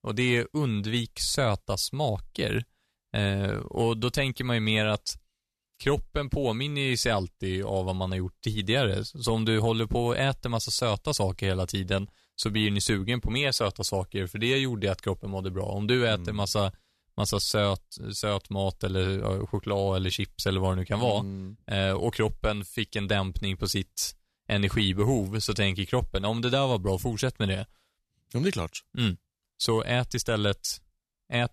och det är undvik söta smaker. Och då tänker man ju mer att kroppen påminner sig alltid av vad man har gjort tidigare. Så om du håller på och äter massa söta saker hela tiden så blir ni sugen på mer söta saker för det gjorde att kroppen mådde bra. Om du äter massa, massa söt, söt mat eller choklad eller chips eller vad det nu kan vara mm. och kroppen fick en dämpning på sitt energibehov så tänker kroppen, om det där var bra, fortsätt med det. Ja, det är klart. Mm. Så ät istället